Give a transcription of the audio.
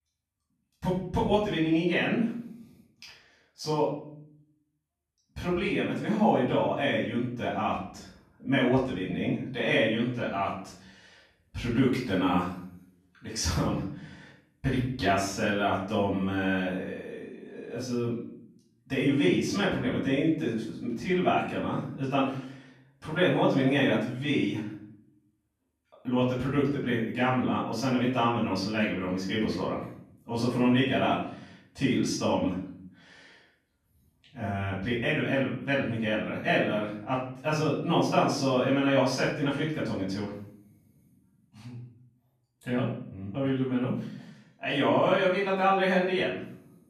på, på återvinning igen. Så Problemet vi har idag är ju inte att... Med återvinning. Det är ju inte att produkterna Liksom prickas eller att de. Eh, alltså, det är vi som är problemet. Det är inte tillverkarna. Problemet med är ju att vi. Låter produkter bli gamla och sen när vi inte använder dem så lägger vi dem i skrivbordslådan. Och så får de ligga där tills de. Eh, blir än, än, än, väldigt mycket äldre. Eller att alltså, någonstans så. Jag menar jag har sett dina flyttkartonger Tor. Ja, mm. vad vill du med dem? Ja, jag vill att det aldrig händer igen.